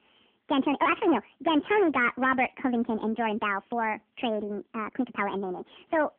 Dan Tony, oh actually no D'Antoni got Robert Covington and Jordan Bell for trading uh Clint Capella and Nene so